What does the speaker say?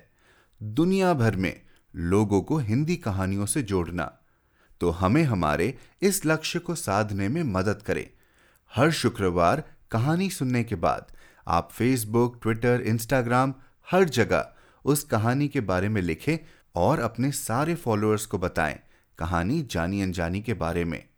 दुनिया भर में लोगों को हिंदी कहानियों से जोड़ना तो हमें हमारे इस लक्ष्य को साधने में मदद करें हर शुक्रवार कहानी सुनने के बाद आप फेसबुक ट्विटर इंस्टाग्राम हर जगह उस कहानी के बारे में लिखे और अपने सारे फॉलोअर्स को बताएं कहानी जानी अनजानी के बारे में